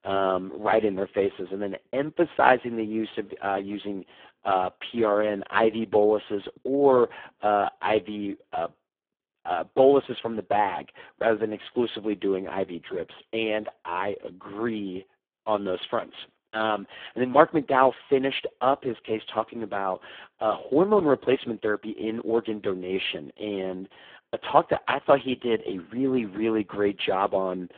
um, right in their faces, and then emphasizing the use of uh, using uh, PRN, IV boluses, or uh, IV uh, uh, boluses from the bag rather than exclusively doing IV drips. And I agree on those fronts. Um, and then mark mcdowell finished up his case talking about uh, hormone replacement therapy in organ donation and a talk that i thought he did a really really great job on